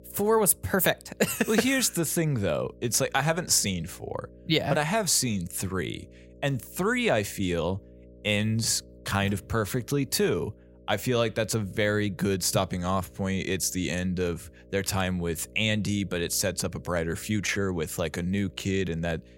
four was perfect well here's the thing though it's like i haven't seen four yeah but i have seen three and three i feel ends kind of perfectly too I feel like that's a very good stopping off point. It's the end of their time with Andy, but it sets up a brighter future with like a new kid and that,